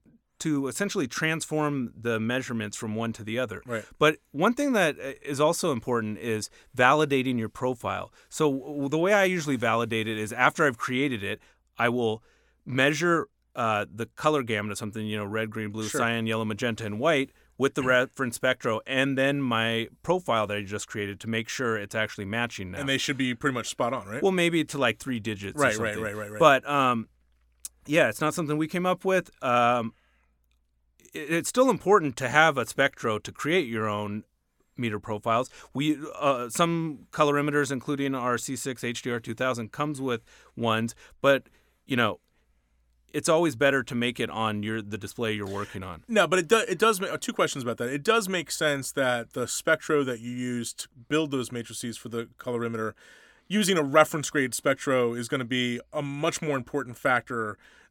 to essentially transform the measurements from one to the other. Right. But one thing that is also important is validating your profile. So, the way I usually validate it is after I've created it, I will measure. Uh, the color gamut of something you know—red, green, blue, sure. cyan, yellow, magenta, and white—with the mm. reference spectro, and then my profile that I just created to make sure it's actually matching. Now. And they should be pretty much spot on, right? Well, maybe to like three digits, right, or something. Right, right, right, right. But um, yeah, it's not something we came up with. Um, it, it's still important to have a spectro to create your own meter profiles. We uh, some colorimeters, including our C6 HDR 2000, comes with ones, but you know. It's always better to make it on your the display you're working on. No, but it, do, it does make two questions about that. It does make sense that the spectro that you used to build those matrices for the colorimeter, using a reference grade spectro, is going to be a much more important factor.